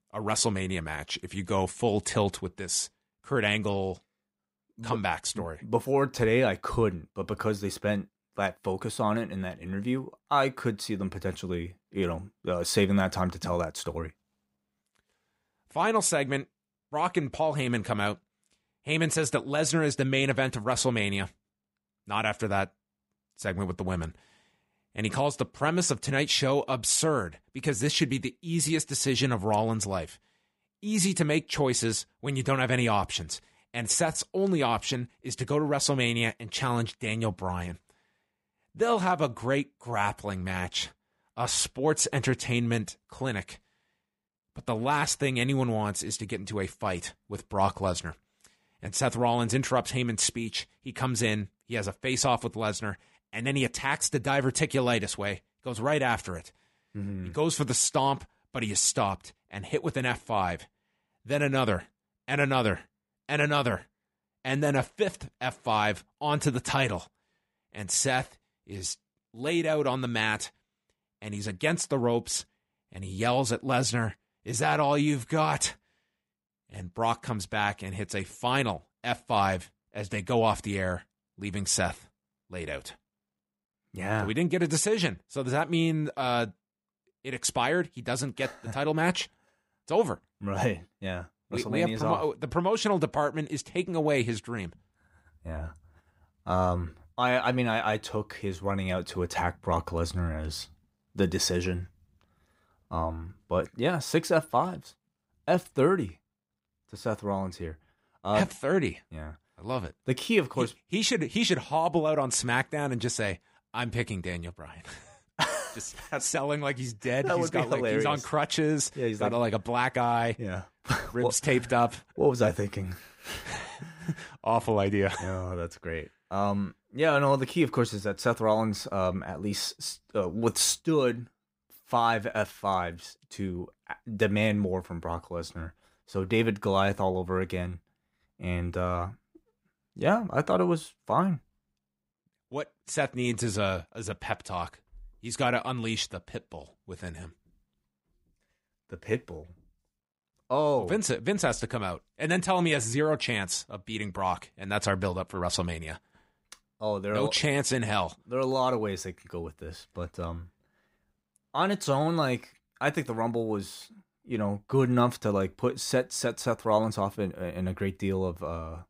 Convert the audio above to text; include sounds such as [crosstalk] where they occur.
a WrestleMania match if you go full tilt with this Kurt Angle? Comeback story. Before today, I couldn't, but because they spent that focus on it in that interview, I could see them potentially, you know, uh, saving that time to tell that story. Final segment, Brock and Paul Heyman come out. Heyman says that Lesnar is the main event of WrestleMania, not after that segment with the women. And he calls the premise of tonight's show absurd because this should be the easiest decision of Rollins' life. Easy to make choices when you don't have any options. And Seth's only option is to go to WrestleMania and challenge Daniel Bryan. They'll have a great grappling match, a sports entertainment clinic. But the last thing anyone wants is to get into a fight with Brock Lesnar. And Seth Rollins interrupts Heyman's speech, he comes in, he has a face off with Lesnar, and then he attacks the diverticulitis way, goes right after it. Mm-hmm. He goes for the stomp, but he is stopped and hit with an F five. Then another and another. And another, and then a fifth F5 onto the title. And Seth is laid out on the mat and he's against the ropes and he yells at Lesnar, Is that all you've got? And Brock comes back and hits a final F5 as they go off the air, leaving Seth laid out. Yeah. So we didn't get a decision. So does that mean uh, it expired? He doesn't get the title match? It's over. Right. Yeah. We, so we have promo- the promotional department is taking away his dream. Yeah. um I I mean I I took his running out to attack Brock Lesnar as the decision. um But yeah, six F fives, F thirty, to Seth Rollins here. Uh, F thirty. Yeah, I love it. The key, of course, he, he should he should hobble out on SmackDown and just say, "I'm picking Daniel Bryan." [laughs] Just selling like he's dead. That he's, got like, he's on crutches. Yeah, he's got like a, like a black eye. Yeah, ribs well, taped up. What was I thinking? [laughs] Awful idea. Oh, that's great. Um, yeah. No, the key, of course, is that Seth Rollins, um, at least uh, withstood five F fives to demand more from Brock Lesnar. So David Goliath all over again. And uh, yeah, I thought it was fine. What Seth needs is a is a pep talk. He's got to unleash the pit bull within him. The pit bull. Oh, Vince! Vince has to come out and then tell him he has zero chance of beating Brock, and that's our build up for WrestleMania. Oh, there' are no a, chance in hell. There are a lot of ways they could go with this, but um, on its own, like I think the Rumble was, you know, good enough to like put set set Seth Rollins off in, in a great deal of uh,